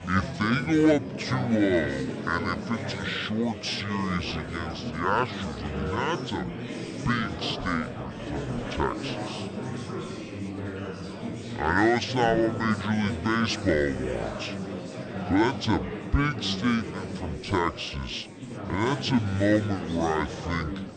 if they go up 2-0 and if it's a short series against the astros i mean that's a big statement from texas i know it's not what major league baseball wants but that's a big statement from texas and that's a moment where i think